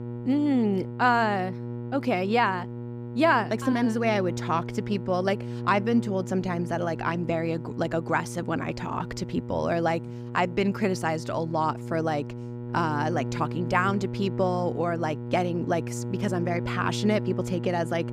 Mm, uh okay, yeah. Yeah. Like sometimes uh, the way I would talk to people, like I've been told sometimes that like I'm very ag- like aggressive when I talk to people, or like I've been criticized a lot for like, uh, like talking down to people or like getting like because I'm very passionate. People take it as like